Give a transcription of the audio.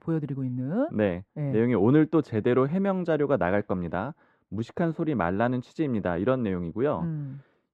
보여드리고 있는. 네 예. 내용이 오늘 또 제대로 해명 자료가 나갈 겁니다. 무식한 소리 말라는 취지입니다. 이런 내용이고요.